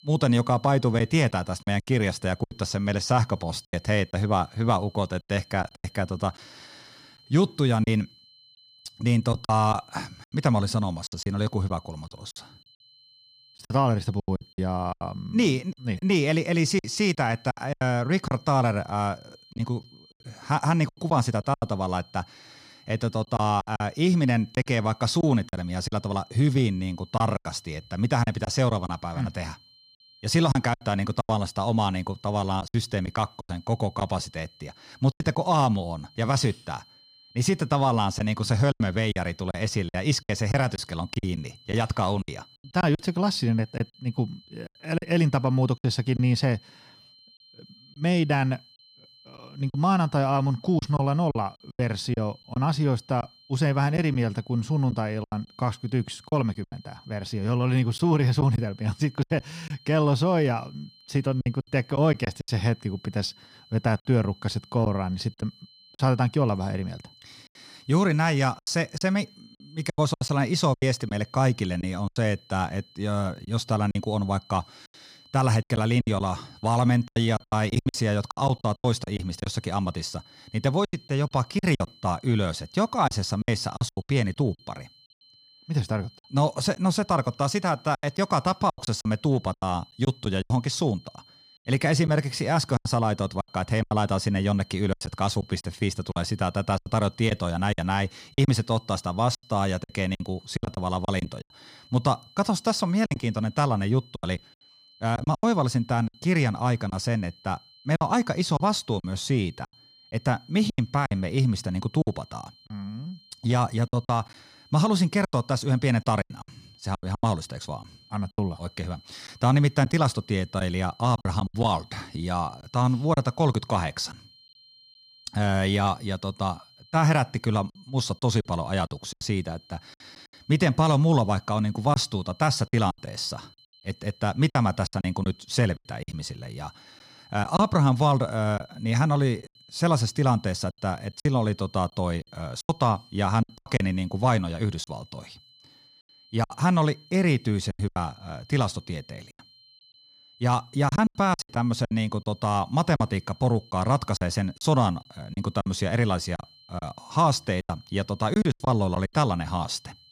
muuten joka paitu vei tietää tästä meidän kirjasta ja kuitta sen meille sähköpostiin, että hei, että hyvä, hyvä, ukote, tehkää tota juttuja, niin, niin tota, mitä mä olin sanomassa? Siinä oli joku hyvä kulma tulossa. Sitä Taalerista puhuit ja... Niin, niin. niin. niin. Eli, eli siitä, että äh, Richard Taaler, äh, niin kuin, hän niin kuin kuvaa sitä tällä tavalla, että, että tota, äh, ihminen tekee vaikka suunnitelmia sillä tavalla hyvin niin kuin, tarkasti, että mitä hän pitää seuraavana päivänä mm-hmm. tehdä. Ja silloin hän käyttää niin kuin, tavallaan sitä omaa niin systeemi kakkosen koko kapasiteettia. Mutta sitten kun aamu on ja väsyttää, niin sitten tavallaan se, niin kuin se hölmö veijari tulee esille ja iskee se herätyskelon kiinni ja jatkaa unia. Tämä on just se klassinen, että, että, että niin kuin elintapamuutoksessakin niin se meidän niin maanantai-aamun 6.00-versio on asioista usein vähän eri mieltä kuin sunnuntai-illan 21.30-versio, jolloin oli niin kuin suuria suunnitelmia. Sitten kun se kello soi ja sitten on niin kuin, tekö oikeasti se hetki, kun pitäisi vetää työrukkaset kouraan, niin sitten... Saatetaankin olla vähän eri mieltä. Juuri näin ja se, se, mikä voisi olla sellainen iso viesti meille kaikille, niin on se, että et, jos täällä niin kuin on vaikka tällä hetkellä linjalla valmentajia tai ihmisiä, jotka auttaa toista ihmistä jossakin ammatissa, niin te voisitte jopa kirjoittaa ylös, että jokaisessa meissä asuu pieni tuuppari. Mitä se tarkoittaa? No se, no se tarkoittaa sitä, että, että joka tapauksessa me tuupataan juttuja johonkin suuntaan. Eli esimerkiksi äskehän sä vaikka, että hei mä laitan sinne jonnekin ylös, että kasvu.fistä tulee sitä tätä, sä tarjoat tietoja näin ja näin. Ihmiset ottaa sitä vastaan ja tekee niin kuin sillä tavalla valintoja. Mutta katso, tässä on mielenkiintoinen tällainen juttu, eli mä oivalsin tämän kirjan aikana sen, että meillä on aika iso vastuu myös siitä, että mihin päin me ihmistä niin kuin tuupataan. Mm. Ja, ja tota, mä halusin kertoa tässä yhden pienen tarinan. Sehän on ihan mahdollista, eikö vaan? Anna tulla. Oikein hyvä. Tämä on nimittäin tilastotietoilija Abraham Wald ja tämä on vuodelta 38. Ja, ja tota, tämä herätti kyllä mussa tosi paljon ajatuksia siitä, että miten paljon mulla vaikka on niin kuin vastuuta tässä tilanteessa, että, että mitä mä tässä niin kuin nyt selvitän ihmisille. Ja Abraham Wald, niin hän oli sellaisessa tilanteessa, että, että silloin oli tota toi sota ja hän pakeni niin kuin vainoja Yhdysvaltoihin. Ja hän oli erityisen hyvä tilastotieteilijä. Ja, ja hän pääsi tämmöiseen niin kuin, tota, matematiikkaporukkaan ratkaisee sen sodan niin kuin, tämmöisiä erilaisia uh, haasteita. Ja tota, Yhdysvalloilla oli tällainen haaste.